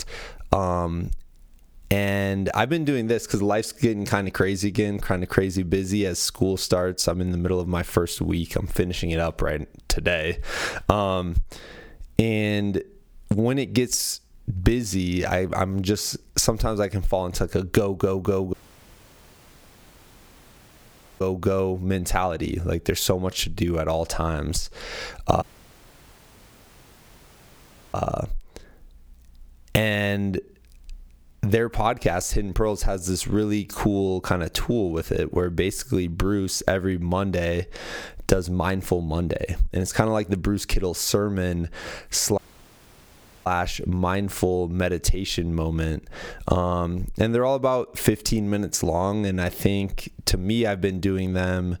um and I've been doing this cuz life's getting kind of crazy again kind of crazy busy as school starts I'm in the middle of my first week I'm finishing it up right today um and when it gets busy i i'm just sometimes i can fall into like a go go go go go mentality like there's so much to do at all times uh and their podcast hidden pearls has this really cool kind of tool with it where basically bruce every monday does mindful monday and it's kind of like the bruce kittle sermon slash mindful meditation moment um and they're all about 15 minutes long and i think to me, I've been doing them